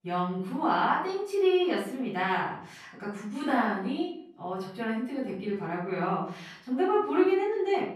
영구와 땡칠이였습니다. 아까 구구단이 어, 적절한 힌트가 됐길 바라고요 정답을 고르긴 했는데,